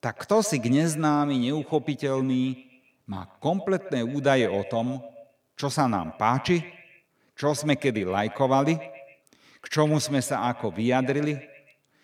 tak kto si k neznámi, neuchopiteľný, má kompletné údaje o tom, čo sa nám páči, čo sme kedy lajkovali, k čomu sme sa ako vyjadrili,